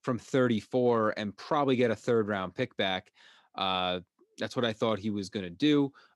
from 34 and probably get a third round pick back. Uh, that's what I thought he was going to do